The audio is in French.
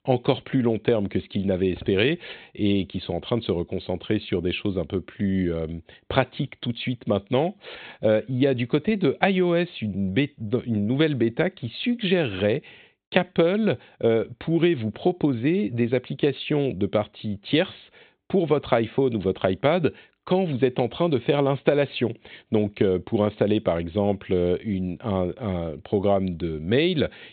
encore plus long terme que ce qu'il n'avait espéré et qui sont en train de se se reconcentrer sur des choses un peu plus euh, pratiques tout de suite maintenant. Euh, il y a du côté de iOS une, bê- une nouvelle bêta qui suggérerait qu'Apple euh, pourrait vous proposer des applications de partie tierce pour votre iPhone ou votre iPad. Quand vous êtes en train de faire l'installation, donc euh, pour installer par exemple une, un, un programme de mail,